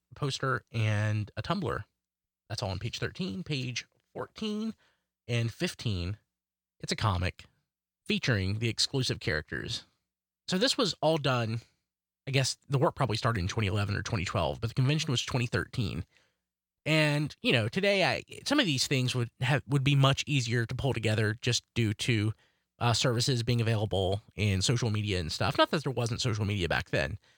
poster and a tumbler that's all on page 13 page 14 and 15 it's a comic featuring the exclusive characters so this was all done i guess the work probably started in 2011 or 2012 but the convention was 2013 and you know, today, I, some of these things would have would be much easier to pull together just due to uh, services being available in social media and stuff. Not that there wasn't social media back then,